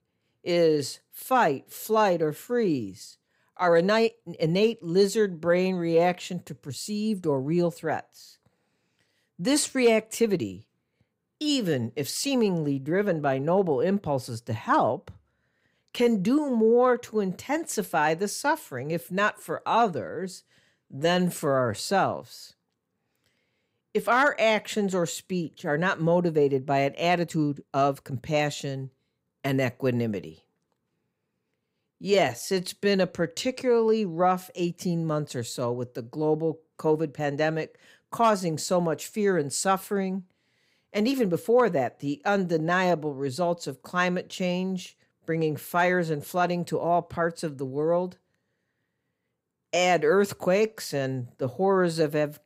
is fight, flight, or freeze, our innate, innate lizard brain reaction to perceived or real threats. This reactivity, even if seemingly driven by noble impulses to help, can do more to intensify the suffering, if not for others, than for ourselves. If our actions or speech are not motivated by an attitude of compassion and equanimity. Yes, it's been a particularly rough 18 months or so with the global COVID pandemic causing so much fear and suffering. And even before that, the undeniable results of climate change bringing fires and flooding to all parts of the world. Add earthquakes and the horrors of